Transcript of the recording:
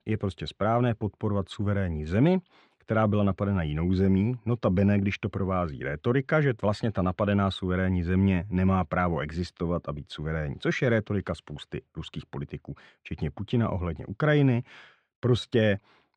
je prostě správné podporovat suverénní zemi, která byla napadena jinou zemí. No ta bene, když to provází rétorika, že vlastně ta napadená suverénní země nemá právo existovat a být suverénní, což je rétorika spousty ruských politiků, včetně Putina ohledně Ukrajiny. Prostě